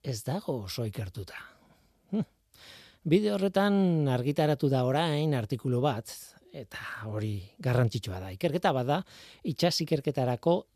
ez dago oso ikertuta. Hm. Bide horretan argitaratu da orain artikulu bat, eta hori garrantzitsua da. Ikerketa bada, itxas ikerketarako